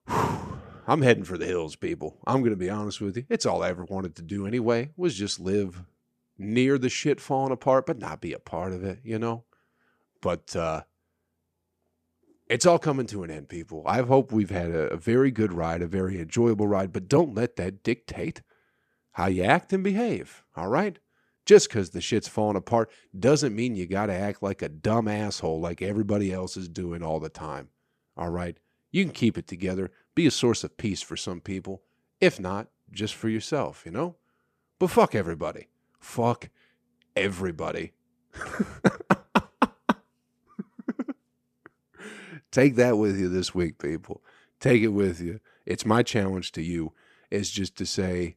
whew, I'm heading for the hills, people. I'm going to be honest with you. It's all I ever wanted to do anyway was just live near the shit falling apart, but not be a part of it, you know? But uh, it's all coming to an end, people. I hope we've had a, a very good ride, a very enjoyable ride, but don't let that dictate how you act and behave, all right? Just because the shit's falling apart doesn't mean you gotta act like a dumb asshole like everybody else is doing all the time. All right. You can keep it together. Be a source of peace for some people. If not, just for yourself, you know? But fuck everybody. Fuck everybody. Take that with you this week, people. Take it with you. It's my challenge to you, is just to say,